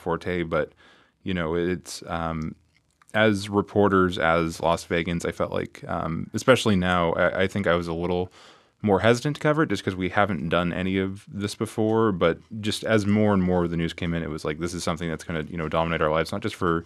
forte. But you know, it's um, as reporters as Las Vegans. I felt like, um, especially now, I, I think I was a little. More hesitant to cover it just because we haven't done any of this before. But just as more and more of the news came in, it was like this is something that's going to you know, dominate our lives, not just for